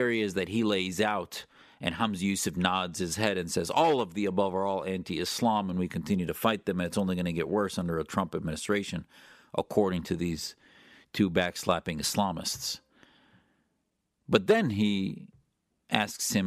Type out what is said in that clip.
that he lays out and Hamza Yusuf nods his head and says, all of the above are all anti-Islam and we continue to fight them, and it's only going to get worse under a Trump administration, according to these two backslapping Islamists. But then he asks